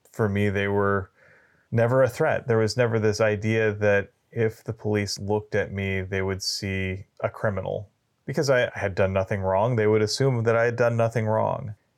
for me, they were never a threat. There was never this idea that if the police looked at me, they would see a criminal. Because I had done nothing wrong, they would assume that I had done nothing wrong.